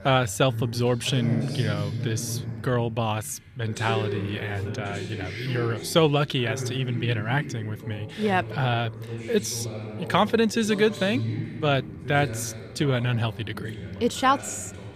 uh, self-absorption. You know, this girl boss mentality, and uh, you know, you're so lucky as to even be interacting with me. Yep. Uh, it's confidence is a good thing, but that's. To an unhealthy degree. It shouts